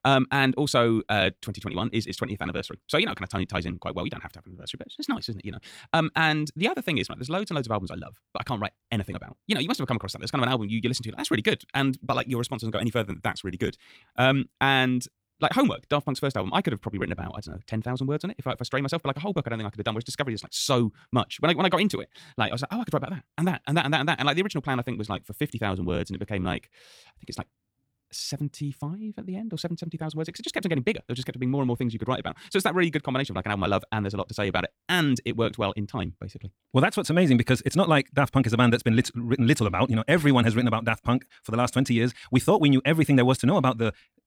and also uh 2021 is its 20th anniversary so you know it kind of t- ties in quite well you don't have to have an anniversary but it's nice isn't it you know um and the other thing is like there's loads and loads of albums i love but i can't write anything about you know you must have come across that There's kind of an album you, you listen to like, that's really good and but like your response doesn't go any further than that's really good um and like, Homework, Daft Punk's first album, I could have probably written about, I don't know, 10,000 words on it if I, if I stray myself. But, like, a whole book, I don't think I could have done. Whereas Discovery is like so much. When I when I got into it, like, I was like, oh, I could write about that and that and that and that and that. And, like, the original plan, I think, was like for 50,000 words and it became like, I think it's like 75 at the end or 7, 70,000 words. Because it just kept on getting bigger. It just kept on being more and more things you could write about. So, it's that really good combination of like an album I love and there's a lot to say about it. And it worked well in time, basically. Well, that's what's amazing because it's not like Daft Punk is a band that's been lit- written little about. You know, everyone has written about Daft Punk for the last 20 years. We thought we knew everything there was to know about the